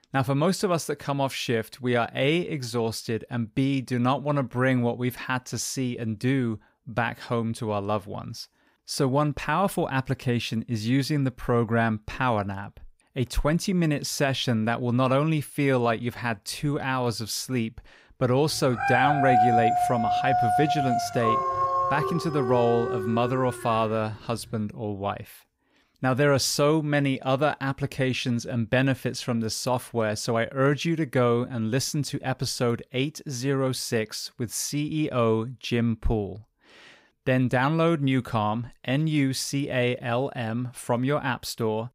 Now, for most of us that come off shift, we are A, exhausted, and B, do not want to bring what we've had to see and do back home to our loved ones. So one powerful application is using the program PowerNap. A 20 minute session that will not only feel like you've had two hours of sleep, but also downregulate from a hypervigilant state back into the role of mother or father, husband or wife. Now there are so many other applications and benefits from this software. So I urge you to go and listen to episode 806 with CEO Jim Poole. Then download Newcom N U C A L M from your app store